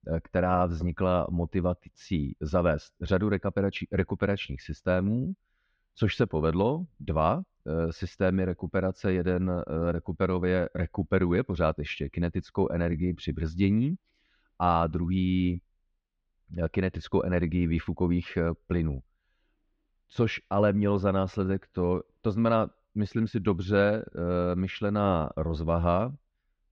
která vznikla motivací zavést řadu rekuperačních systémů, což se povedlo. Dva systémy rekuperace. Jeden rekuperuje, rekuperuje pořád ještě kinetickou energii při brzdění a druhý kinetickou energii výfukových plynů. Což ale mělo za následek to, to znamená, myslím si dobře, myšlená rozvaha